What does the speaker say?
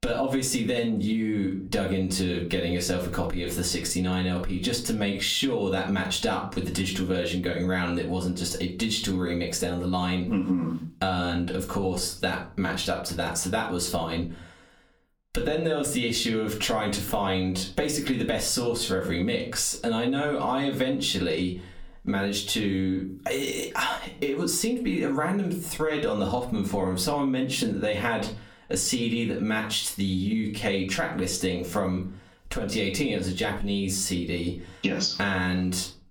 But obviously, then you dug into getting yourself a copy of the 69 LP just to make sure that matched up with the digital version going around. It wasn't just a digital remix down the line. Mm-hmm. And of course, that matched up to that. So that was fine. But then there was the issue of trying to find basically the best source for every mix. And I know I eventually managed to. It seemed to be a random thread on the Hoffman forum. Someone mentioned that they had a cd that matched the uk track listing from 2018 it was a japanese cd yes and